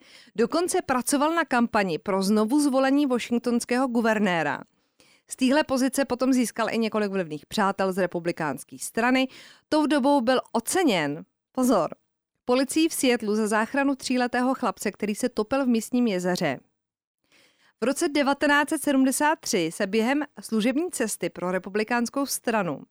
Dokonce pracoval na kampani pro znovu zvolení washingtonského guvernéra. Z téhle pozice potom získal i několik vlivných přátel z republikánské strany. Tou dobou byl oceněn, pozor, Policí v Sietlu za záchranu tříletého chlapce, který se topel v místním jezeře, v roce 1973 se během služební cesty pro Republikánskou stranu